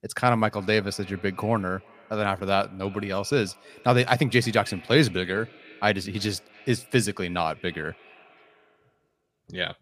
it's kind of Michael Davis as your big corner, and then after that nobody else is. Now they, I think JC Jackson plays bigger. I just he just is physically not bigger.